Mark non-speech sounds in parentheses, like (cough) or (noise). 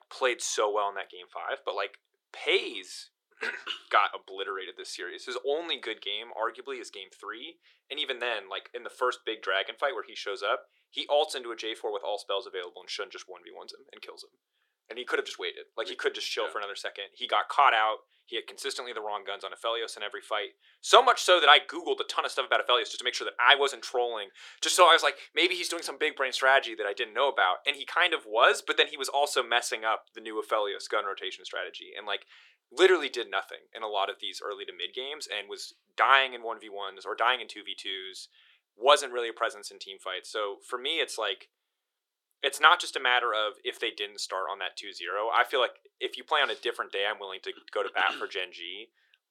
played so well in that game 5 but like Pays (clears throat) got obliterated this series his only good game arguably is game 3 and even then like in the first big dragon fight where he shows up he alts into a J4 with all spells available and Shun just one v one's him and kills him and he could have just waited. Like I mean, he could just chill yeah. for another second. He got caught out. He had consistently the wrong guns on Ophelios in every fight. So much so that I googled a ton of stuff about Ophelios just to make sure that I wasn't trolling. Just so I was like, maybe he's doing some big brain strategy that I didn't know about. And he kind of was, but then he was also messing up the new Ophelios gun rotation strategy and like literally did nothing in a lot of these early to mid games and was dying in 1v1s or dying in 2v2s. Wasn't really a presence in team fights. So for me it's like it's not just a matter of if they didn't start on that 2-0. I feel like if you play on a different day, I'm willing to go to bat for Gen G.